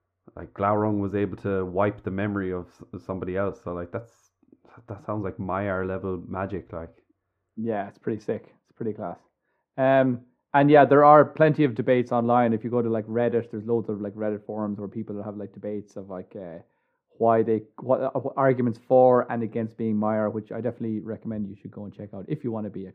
like Glaurung was able to wipe the memory of somebody else so like that's that sounds like maiar level magic like yeah it's pretty sick it's pretty class um, and yeah, there are plenty of debates online. If you go to like Reddit, there's loads of like Reddit forums where people will have like debates of like uh why they, what uh, arguments for and against being Meyer, which I definitely recommend you should go and check out if you want to be a